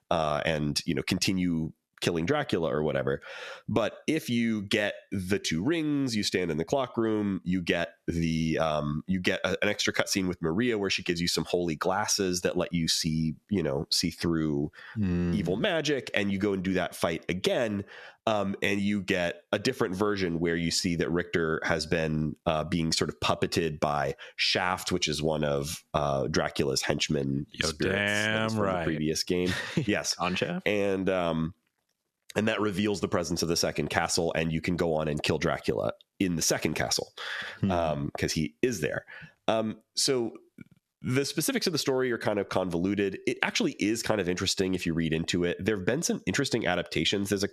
and you know continue killing Dracula or whatever. But if you get the two rings, you stand in the clock room, you get the um you get a, an extra cutscene with Maria where she gives you some holy glasses that let you see, you know, see through mm. evil magic, and you go and do that fight again, um, and you get a different version where you see that Richter has been uh being sort of puppeted by Shaft, which is one of uh Dracula's henchmen Yo, damn right. from the previous game. Yes. On Shaft. And um and that reveals the presence of the second castle, and you can go on and kill Dracula in the second castle because mm. um, he is there. Um, so the specifics of the story are kind of convoluted. It actually is kind of interesting if you read into it. There have been some interesting adaptations. There's, a,